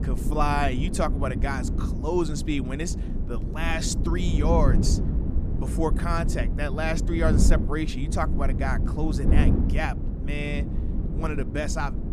Could fly. You talk about a guy's closing speed when it's the last three yards before contact. That last three yards of separation. You talk about a guy closing that gap. Man, one of the best I've